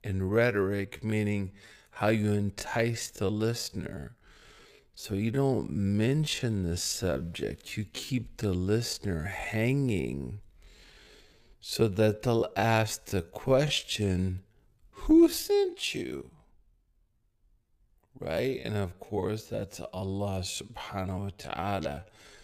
in rhetoric meaning how you entice the listener So, you don't mention the subject, you keep the listener hanging so that they'll ask the question, Who sent you? Right? And of course, that's Allah subhanahu wa ta'ala.